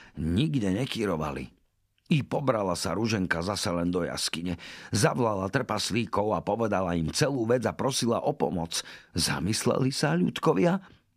nikde nekyrovali. I pobrala sa ruženka zase len do jaskyne, zavlala trpaslíkov a povedala im celú vec a prosila o pomoc. Zamysleli sa ľudkovia?